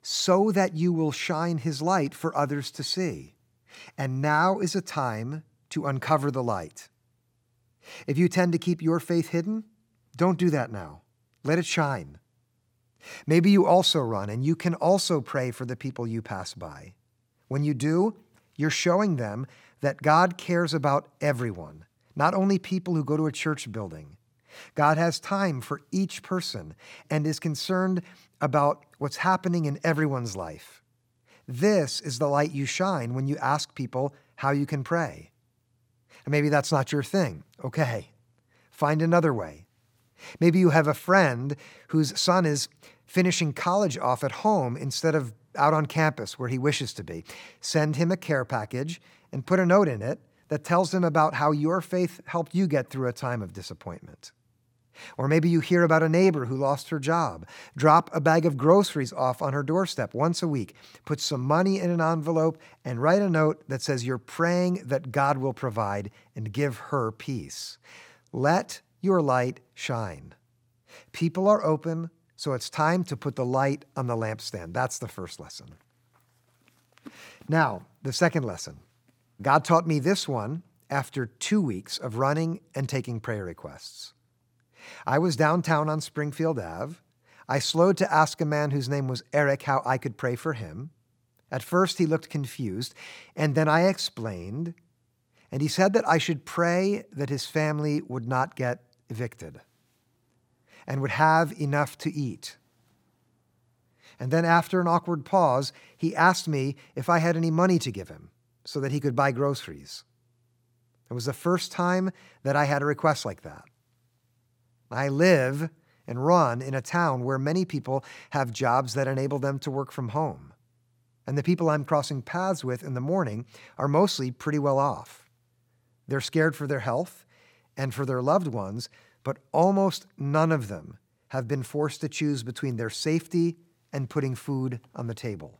so that you will shine his light for others to see, and now is a time to uncover the light. If you tend to keep your faith hidden, don't do that now. Let it shine. Maybe you also run, and you can also pray for the people you pass by. When you do, you're showing them that God cares about everyone, not only people who go to a church building. God has time for each person and is concerned about what's happening in everyone's life. This is the light you shine when you ask people how you can pray. And maybe that's not your thing. Okay, find another way. Maybe you have a friend whose son is finishing college off at home instead of. Out on campus where he wishes to be, send him a care package and put a note in it that tells him about how your faith helped you get through a time of disappointment. Or maybe you hear about a neighbor who lost her job. Drop a bag of groceries off on her doorstep once a week, put some money in an envelope, and write a note that says you're praying that God will provide and give her peace. Let your light shine. People are open. So it's time to put the light on the lampstand. That's the first lesson. Now, the second lesson. God taught me this one after two weeks of running and taking prayer requests. I was downtown on Springfield Ave. I slowed to ask a man whose name was Eric how I could pray for him. At first, he looked confused. And then I explained, and he said that I should pray that his family would not get evicted and would have enough to eat. And then after an awkward pause, he asked me if I had any money to give him so that he could buy groceries. It was the first time that I had a request like that. I live and run in a town where many people have jobs that enable them to work from home. And the people I'm crossing paths with in the morning are mostly pretty well off. They're scared for their health and for their loved ones. But almost none of them have been forced to choose between their safety and putting food on the table.